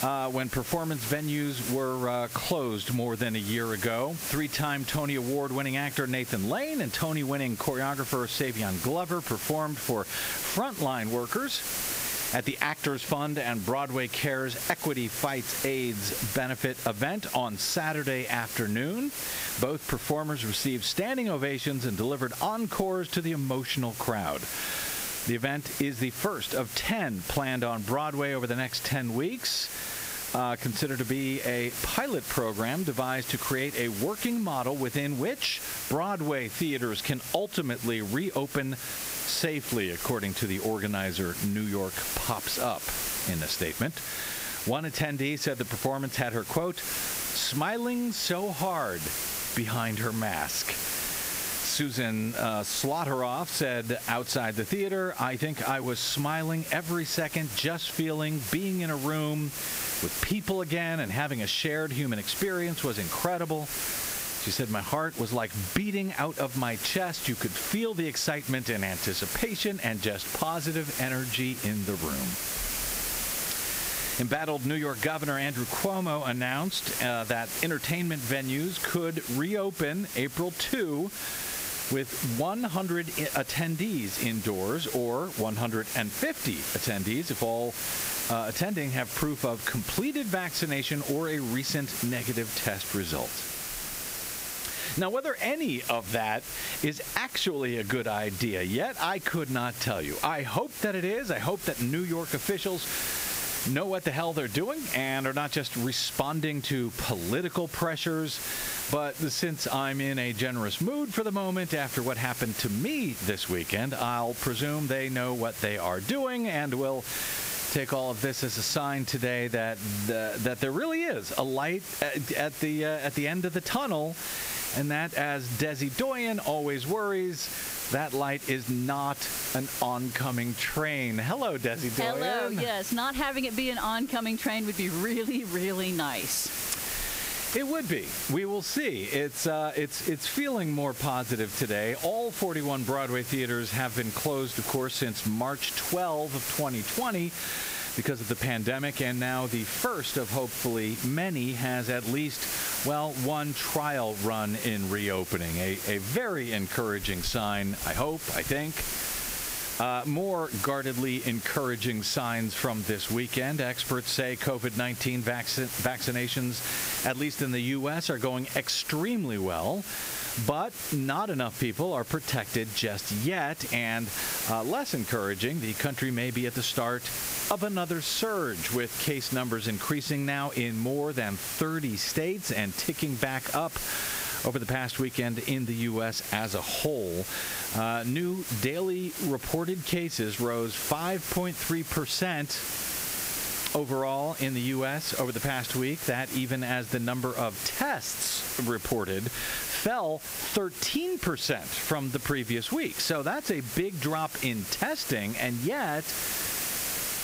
uh, when performance venues were uh, closed more than a year ago. Three time Tony Award winning actor Nathan Lane and Tony winning choreographer Savion Glover performed for frontline workers. At the Actors Fund and Broadway Cares Equity Fights AIDS benefit event on Saturday afternoon, both performers received standing ovations and delivered encores to the emotional crowd. The event is the first of 10 planned on Broadway over the next 10 weeks, uh, considered to be a pilot program devised to create a working model within which Broadway theaters can ultimately reopen. Safely, according to the organizer, New York pops up in a statement. One attendee said the performance had her, quote, smiling so hard behind her mask. Susan uh, Slaughteroff said outside the theater, I think I was smiling every second, just feeling being in a room with people again and having a shared human experience was incredible. She said, My heart was like beating out of my chest. You could feel the excitement and anticipation and just positive energy in the room. Embattled New York Governor Andrew Cuomo announced uh, that entertainment venues could reopen April 2 with 100 attendees indoors or 150 attendees if all uh, attending have proof of completed vaccination or a recent negative test result. Now whether any of that is actually a good idea yet I could not tell you. I hope that it is. I hope that New York officials know what the hell they're doing and are not just responding to political pressures, but since I'm in a generous mood for the moment after what happened to me this weekend, I'll presume they know what they are doing and will take all of this as a sign today that the, that there really is a light at the uh, at the end of the tunnel. And that, as Desi Doyan always worries, that light is not an oncoming train. Hello, Desi Doyen. Hello. Yes, not having it be an oncoming train would be really, really nice. It would be. We will see. It's uh, it's it's feeling more positive today. All 41 Broadway theaters have been closed, of course, since March 12 of 2020 because of the pandemic and now the first of hopefully many has at least well one trial run in reopening a, a very encouraging sign i hope i think uh, more guardedly encouraging signs from this weekend experts say covid-19 vac- vaccinations at least in the us are going extremely well but not enough people are protected just yet and uh, less encouraging the country may be at the start of another surge with case numbers increasing now in more than 30 states and ticking back up over the past weekend in the u.s. as a whole, uh, new daily reported cases rose 5.3% overall in the u.s. over the past week, that even as the number of tests reported fell 13% from the previous week. so that's a big drop in testing and yet,